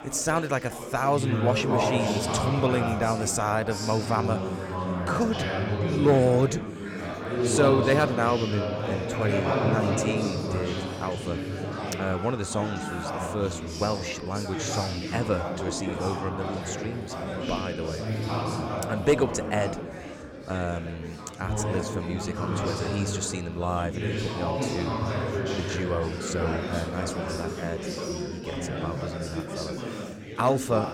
It sounded like a thousand washing machines tumbling down the side of Movama. Good Lord. So, they had an album in, in 2019, did Alpha. Uh, one of the songs was the first Welsh language song ever to receive over a million streams, by the way. And big up to Ed um, at Lives for Music on Twitter. He's just seen them live and he put me on to the duo, so a uh, nice one for that, Ed, he, he gets it about, doesn't he, that fella, Alpha,